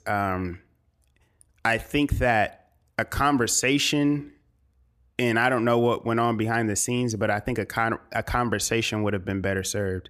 um, I think that a conversation, and I don't know what went on behind the scenes, but I think a con- a conversation would have been better served